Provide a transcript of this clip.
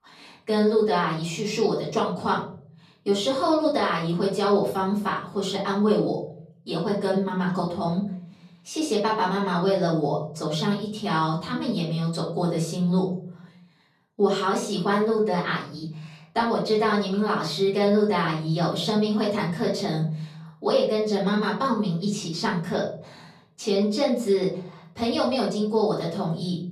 ，跟路德阿姨叙述我的状况。有时候路的阿姨会教我方法，或是安慰我，也会跟妈妈沟通。谢谢爸爸妈妈为了我走上一条他们也没有走过的新路。我好喜欢路德阿姨。当我知道年明老师跟路德阿姨有生命会谈课程，我也跟着妈妈报名一起上课。前阵子朋友没有经过我的同意